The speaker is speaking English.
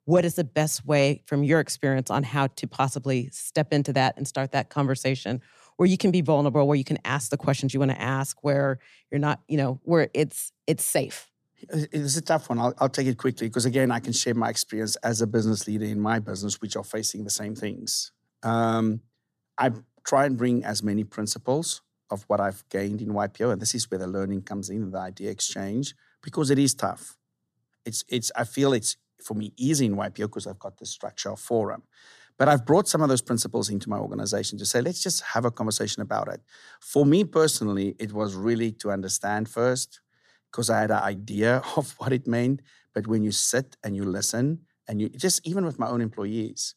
what is the best way from your experience on how to possibly step into that and start that conversation where you can be vulnerable where you can ask the questions you want to ask where you're not you know where it's it's safe it's a tough one i'll, I'll take it quickly because again i can share my experience as a business leader in my business which are facing the same things um, i try and bring as many principles of what I've gained in YPO, and this is where the learning comes in, the idea exchange, because it is tough. It's, it's. I feel it's for me easy in YPO because I've got the structure of forum, but I've brought some of those principles into my organization to say, let's just have a conversation about it. For me personally, it was really to understand first because I had an idea of what it meant, but when you sit and you listen and you just even with my own employees,